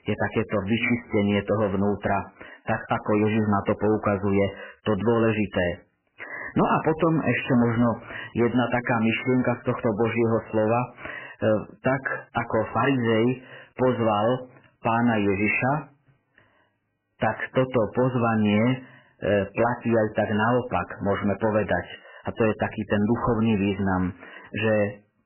je takéto vyčistenie toho vnútra. Tak ako Ježiš na to poukazuje, to dôležité No a potom ešte možno jedna taká myšlienka z tohto Božieho slova. E, tak ako farizej pozval pána Ježiša, tak toto pozvanie e, platí aj tak naopak, môžeme povedať. A to je taký ten duchovný význam, že